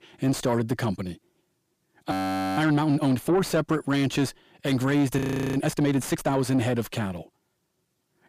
and started the company. Iron Mountain owned four separate ranches and grazed an estimated 6,000 head of cattle.